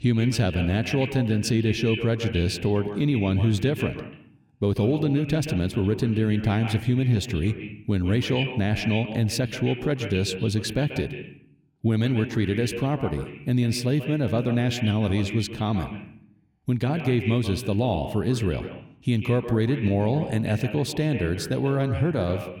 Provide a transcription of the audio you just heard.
Humans have a natural tendency to show prejudice toward anyone who's different. Both Old and New Testaments were written during times of human history. When racial, national, and sexual prejudice was expected, women were treated as property, and the enslavement of other nationalities was common. When God gave Moses the law for Israel, he incorporated moral and ethical standards that were unheard of